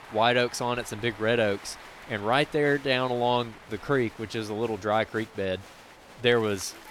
white oaks on it some big red oaks and right there down along the creek which is a little dry creek bed there was